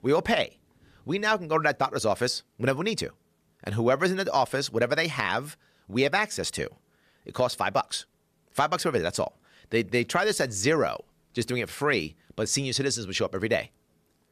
We all pay. We now can go to that doctor's office whenever we need to, and whoever's in the office, whatever they have, we have access to. It costs five bucks, five bucks per visit, That's all. They they try this at zero, just doing it for free, but senior citizens would show up every day,